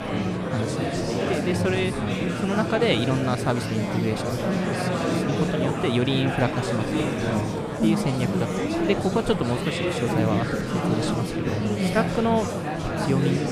ていう話にしていて、で、それ、その中でいろんなサービスとインテグレーションすることによって、よりインフラ化しますと、っていう戦略だったんですけど、うんうん、で、ここはちょっともう少し詳細は後で説明しますけど、スラックのやっぱ強み